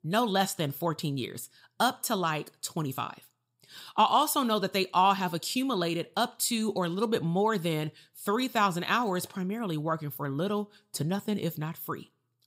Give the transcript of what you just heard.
no less than 14 years up to like 25. I also know that they all have accumulated up to or a little bit more than 3000 hours primarily working for little to nothing if not free,